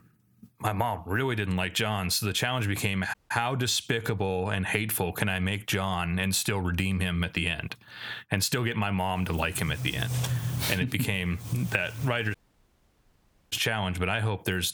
my mom really didn't like John, so the challenge became how despicable and hateful can I make John and still redeem him at the end, and still get my mom to like him at the end. And it became that writer's challenge. But I hope there's